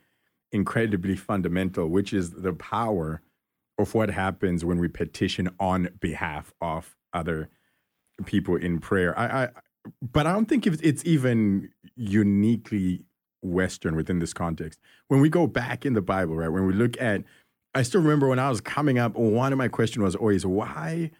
incredibly fundamental, which is the power of what happens when we petition on behalf of other people in prayer. I, I but I don't think if it's even uniquely Western within this context. When we go back in the Bible, right, when we look at, I still remember when I was coming up, one of my questions was always why